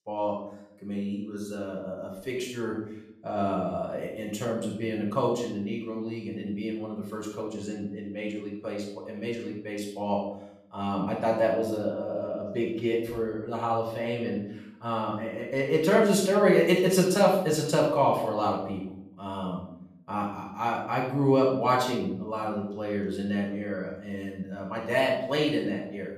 committee. He was a, a fixture uh, in terms of being a coach in the Negro League and then being one of the first coaches in in Major League Baseball. In Major League Baseball, um, I thought that was a-, a-, a big get for the Hall of Fame and. Uh, in terms of story, it, it's a tough it's a tough call for a lot of people. Um, I I I grew up watching a lot of the players in that era, and uh, my dad played in that era.